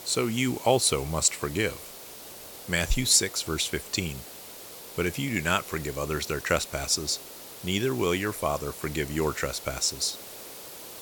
so you also must forgive matthew six verse fifteen but if you do not forgive others their trespasses Neither will your father forgive your trespasses,